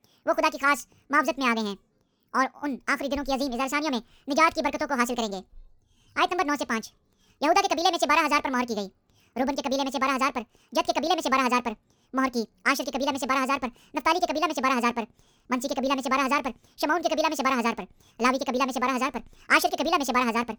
وہ خدا کی خاص معاوضت میں آ گئے ہیں اور ان آخری دنوں کی عظیم اظہارثانیوں میں نجات کی برکتوں کو حاصل کریں گے آیت نمبر نو سے پانچ یہودا کے قبیلے میں سے بارہ ہزار پر مہر کی گئی روبن کے قبیلے میں سے بارہ ہزار پر جد کے قبیلے میں سے بارہ ہزار پر مہر کی آشر کے قبیلہ میں سے بارہ ہزار پر نفتالی کے قبیلہ میں سے بارہ ہزار پر منسی کے قبیلہ میں سے بارہ ہزار پر شمعون کے قبیلہ میں سے بارہ ہزار پر لاوی کے قبیلہ میں سے بارہ ہزار پر آشر کے قبیلہ میں سے بارہ ہزار پر